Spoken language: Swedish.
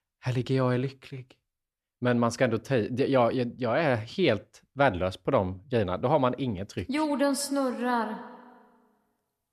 här ligger jag och är lycklig. Men man ska ändå ta te- jag, jag, jag är helt värdelös på de grejerna. Då har man inget tryck. Jorden snurrar